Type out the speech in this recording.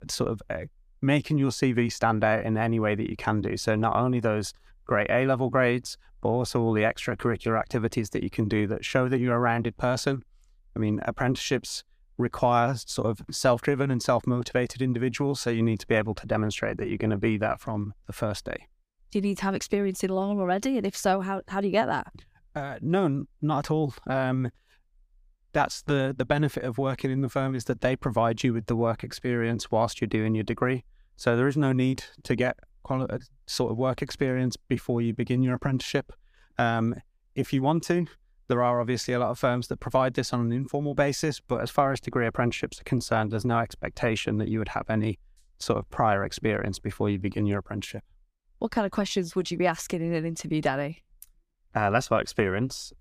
sort of uh, making your CV stand out in any way that you can do. So, not only those great A level grades, but also all the extracurricular activities that you can do that show that you're a rounded person. I mean, apprenticeships require sort of self-driven and self-motivated individuals. So you need to be able to demonstrate that you're going to be that from the first day. Do you need to have experience in law already? And if so, how, how do you get that? Uh, no, not at all. Um, that's the, the benefit of working in the firm is that they provide you with the work experience whilst you're doing your degree. So there is no need to get qual- a sort of work experience before you begin your apprenticeship. Um, if you want to there are obviously a lot of firms that provide this on an informal basis but as far as degree apprenticeships are concerned there's no expectation that you would have any sort of prior experience before you begin your apprenticeship what kind of questions would you be asking in an interview daddy uh, less about experience